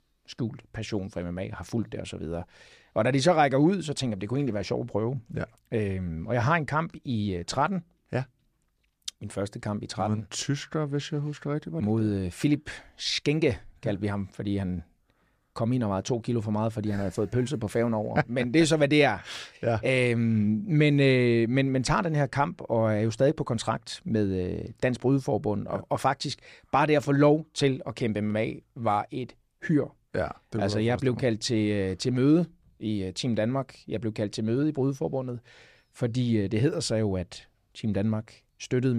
skjult passion for MMA, har fulgt det og så videre. Og når de så rækker ud, så tænker jeg, at det kunne egentlig være sjovt at prøve. Ja. Æm, og jeg har en kamp i uh, 13. Ja. Min første kamp i 13. Mod tysker, hvis jeg husker rigtigt. Mod uh, Philip Schenke, kaldte vi ham, fordi han kom ind og var to kilo for meget, fordi han havde fået pølser på fæven over. men det er så, hvad det er. Ja. Æm, men uh, man men tager den her kamp og er jo stadig på kontrakt med uh, Dansk Brydeforbund. Ja. Og, og faktisk, bare det at få lov til at kæmpe MMA, var et hyr. Ja, det altså, jeg blev kaldt til, til møde i Team Danmark. Jeg blev kaldt til møde i brydeforbundet, fordi det hedder så jo, at Team Danmark støttede